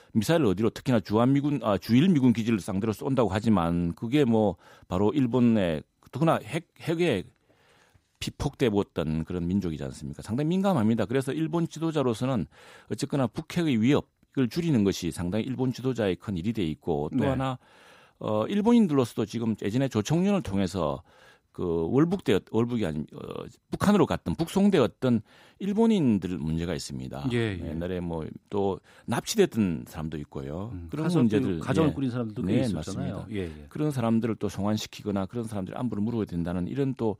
미사일을 어디로 특히나 주한미군 아 주일미군 기지를 상대로 쏜다고 하지만 그게 뭐 바로 일본의 특히나 핵핵에 피폭돼 보였던 그런 민족이지 않습니까 상당히 민감합니다 그래서 일본 지도자로서는 어쨌거나 북핵의 위협을 줄이는 것이 상당히 일본 지도자의 큰일이 되어 있고 또 네. 하나 어 일본인들로서도 지금 예전에 조총련을 통해서 그 월북대 월북이 아닌 어, 북한으로 갔던 북송대 어던 일본인들 문제가 있습니다. 예, 예. 옛날에 뭐또 납치됐던 사람도 있고요 음, 그런 가성, 문제들 가정을 예. 꾸린 사람들도 네, 꽤었잖습니다 예, 예. 그런 사람들을 또송환시키거나 그런 사람들 을 안부를 물어야 된다는 이런 또